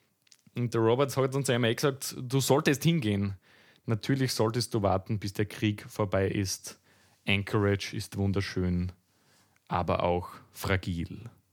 Und der roberts hat uns einmal gesagt, du solltest hingehen. Natürlich solltest du warten, bis der Krieg vorbei ist. Anchorage ist wunderschön, aber auch fragil.